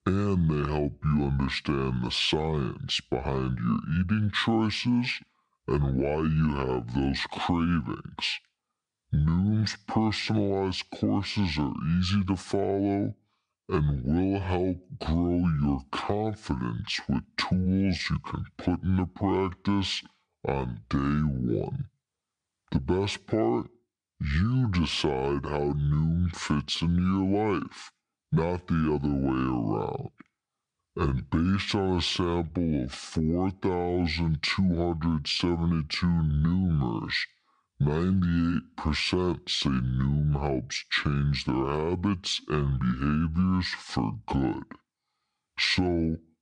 And they help you understand the science behind your eating choices and why you have those cravings. Noom's personalized courses are easy to follow and will help grow your confidence with tools you can put into practice. On day one, the best part, you decide how Noom fits into your life, not the other way around. And based on a sample of 4,272 Noomers, 98% say Noom helps change their habits and behaviors for good. So